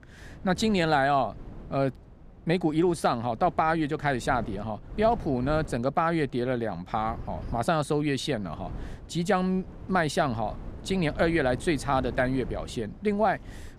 那今年来哦，呃，美股一路上哈，到八月就开始下跌哈。标普呢，整个八月跌了两趴，哈，马上要收月线了哈，即将迈向哈今年二月来最差的单月表现。另外